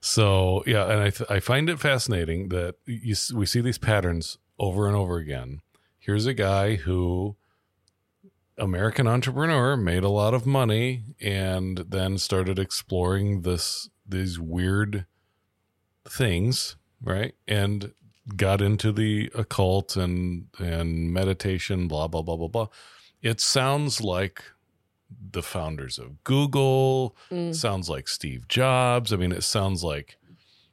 so yeah and I, th- I find it fascinating that you s- we see these patterns over and over again. here's a guy who american entrepreneur made a lot of money and then started exploring this these weird things right and got into the occult and and meditation blah blah blah blah blah it sounds like the founders of google mm. sounds like steve jobs i mean it sounds like